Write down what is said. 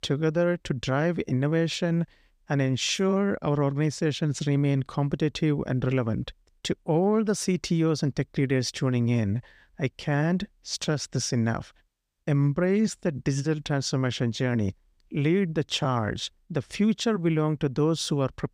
together to drive innovation and ensure our organizations remain competitive and relevant. To all the CTOs and tech leaders tuning in, I can't stress this enough. Embrace the digital transformation journey. Lead the charge. The future belongs to those who are